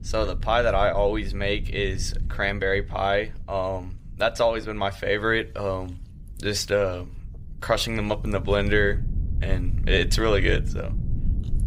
So the pie that I always make is cranberry pie. Um, that's always been my favorite. Um, just uh, crushing them up in the blender, and it's really good. So.